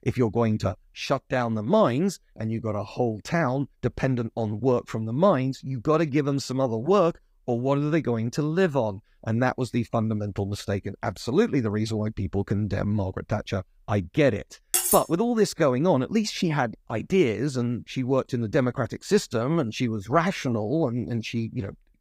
if you're going to shut down the mines and you've got a whole town dependent on work from the mines, you've got to give them some other work. Or what are they going to live on? And that was the fundamental mistake, and absolutely the reason why people condemn Margaret Thatcher. I get it, but with all this going on, at least she had ideas, and she worked in the democratic system, and she was rational, and, and she, you know,